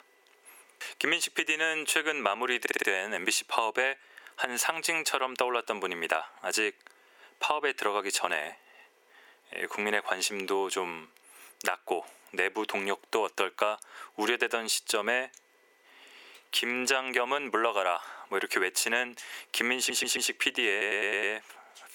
김민식 PD는 최근 마무리된 MBC 파업의 한 상징처럼 떠올랐던 분입니다. 아직 파업에 들어가기 전에 국민의 관심도 좀 낮고 내부 동력도 어떨까 우려되던 시점에 김장겸은 물러가라 뭐 이렇게 외치는 김민식 PD의